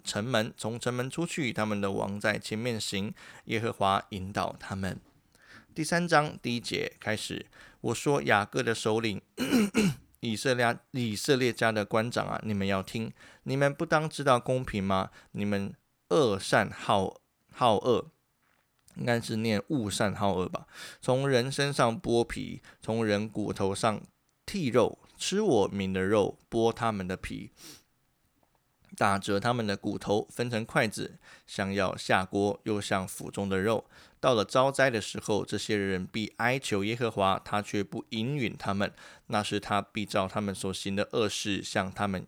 城门，从城门出去。他们的王在前面行，耶和华引导他们。第三章第一节开始，我说雅各的首领，咳咳咳以色列以色列家的官长啊，你们要听，你们不当知道公平吗？你们恶善好。好恶，应该是念恶善好恶吧？从人身上剥皮，从人骨头上剃肉，吃我民的肉，剥他们的皮，打折他们的骨头，分成筷子，想要下锅，又像釜中的肉。到了招灾的时候，这些人必哀求耶和华，他却不应允他们，那是他必照他们所行的恶事向他们